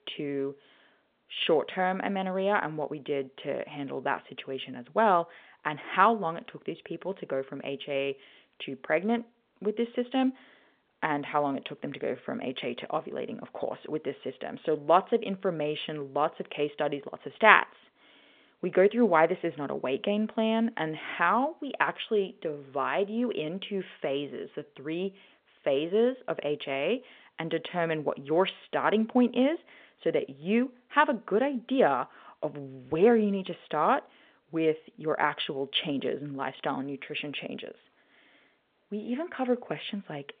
to short term amenorrhea, and what we did to handle that situation as well, and how long it took these people to go from HA to pregnant with this system, and how long it took them to go from HA to ovulating, of course, with this system. So, lots of information, lots of case studies, lots of stats. We go through why this is not a weight gain plan and how we actually divide you into phases, the three phases of HA, and determine what your starting point is so that you have a good idea of where you need to start with your actual changes and lifestyle and nutrition changes. We even cover questions like